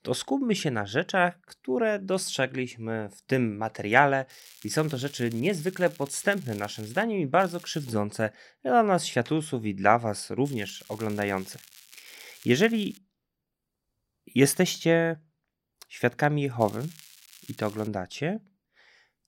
To skupmy się na rzeczach, które dostrzegliśmy w tym materiale. I są to rzeczy niezwykle podstępne, naszym zdaniem, i bardzo krzywdzące dla nas światusów i dla Was również oglądających. Jeżeli jesteście świadkami Jehowy i to oglądacie.